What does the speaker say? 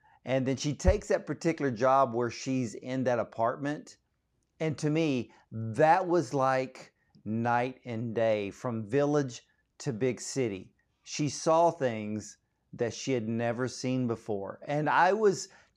and then she takes that particular job where she's in that apartment, and to me, that was like, Night and day, from village to big city, she saw things that she had never seen before, and I was